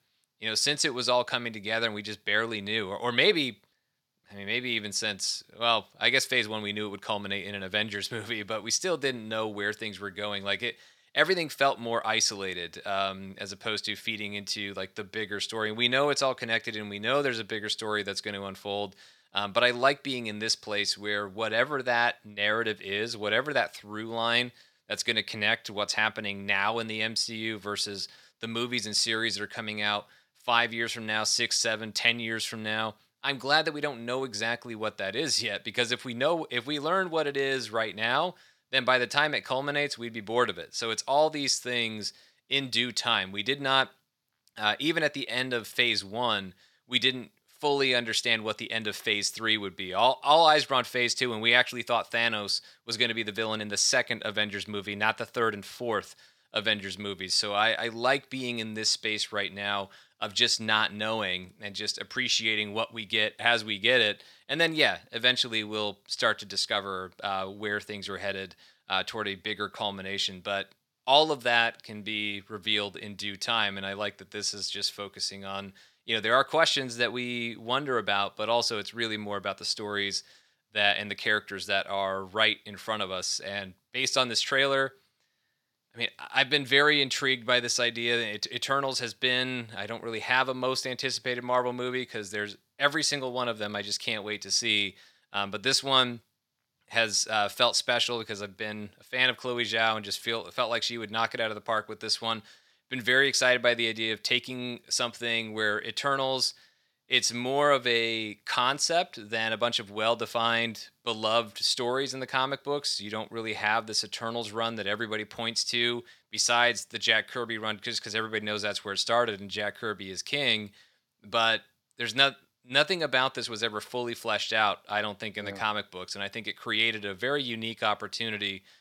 You know, since it was all coming together and we just barely knew, or, or maybe, I mean, maybe even since, well, I guess phase one, we knew it would culminate in an Avengers movie, but we still didn't know where things were going. Like, it, everything felt more isolated um, as opposed to feeding into like the bigger story. And we know it's all connected and we know there's a bigger story that's going to unfold. Um, but i like being in this place where whatever that narrative is whatever that through line that's going to connect to what's happening now in the mcu versus the movies and series that are coming out five years from now six seven ten years from now i'm glad that we don't know exactly what that is yet because if we know if we learn what it is right now then by the time it culminates we'd be bored of it so it's all these things in due time we did not uh, even at the end of phase one we didn't Fully understand what the end of Phase Three would be. All, all eyes were on Phase Two, and we actually thought Thanos was going to be the villain in the second Avengers movie, not the third and fourth Avengers movies. So I, I like being in this space right now of just not knowing and just appreciating what we get as we get it, and then yeah, eventually we'll start to discover uh, where things are headed uh, toward a bigger culmination. But all of that can be revealed in due time, and I like that this is just focusing on. You know there are questions that we wonder about, but also it's really more about the stories that and the characters that are right in front of us. And based on this trailer, I mean, I've been very intrigued by this idea. Eternals has been—I don't really have a most anticipated Marvel movie because there's every single one of them. I just can't wait to see, um, but this one has uh, felt special because I've been a fan of Chloe Zhao and just feel felt like she would knock it out of the park with this one been very excited by the idea of taking something where Eternals it's more of a concept than a bunch of well-defined beloved stories in the comic books. You don't really have this Eternals run that everybody points to besides the Jack Kirby run just because everybody knows that's where it started and Jack Kirby is king, but there's not nothing about this was ever fully fleshed out, I don't think in yeah. the comic books, and I think it created a very unique opportunity